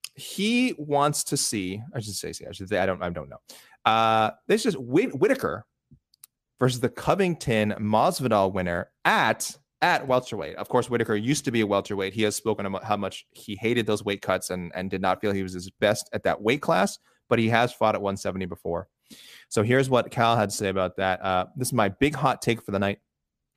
he wants to see i should say, see, I, should say I don't I don't know uh, this is Whit- whitaker versus the covington mosvedal winner at, at welterweight of course whitaker used to be a welterweight he has spoken about how much he hated those weight cuts and, and did not feel he was his best at that weight class but he has fought at 170 before so here's what cal had to say about that uh, this is my big hot take for the night